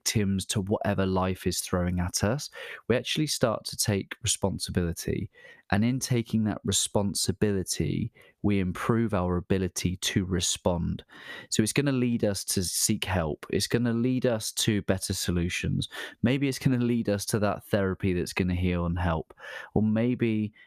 to whatever life is throwing at us we actually start to take responsibility and in taking that responsibility we improve our ability to respond so it's going to lead us to seek help it's going to lead us to better solutions maybe it's going to lead us to that therapy that's going to heal and help or maybe